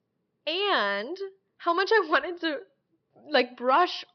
and how much i wanted to like brush